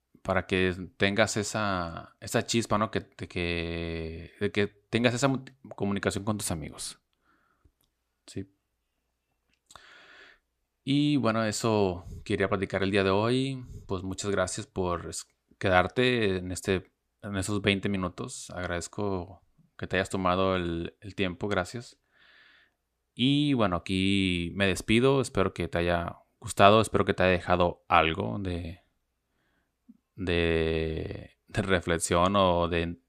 para que tengas esa, esa chispa, ¿no? Que, de, que, de que tengas esa mut- comunicación con tus amigos. Sí. Y bueno, eso quería platicar el día de hoy. Pues muchas gracias por quedarte en este. en esos 20 minutos. Agradezco. Que te hayas tomado el, el tiempo, gracias. Y bueno, aquí me despido. Espero que te haya gustado. Espero que te haya dejado algo de, de, de reflexión o de,